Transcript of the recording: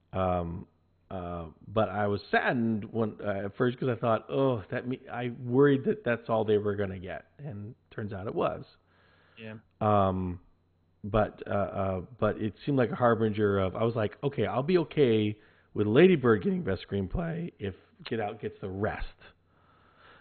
um uh, but I was saddened when uh, at first because I thought, oh, that me-, I worried that that's all they were going to get, and turns out it was. Yeah. Um, but uh, uh, but it seemed like a harbinger of. I was like, okay, I'll be okay with Ladybird getting best screenplay if Get Out gets the rest.